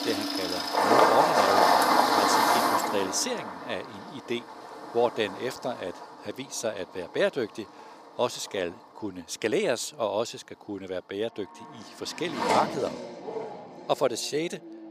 det han kalder new ordinary, altså industrialiseringen af en idé, hvor den efter at have vist sig at være bæredygtig, også skal kunne skaleres og også skal kunne være bæredygtig i forskellige markeder. Og for det sjette,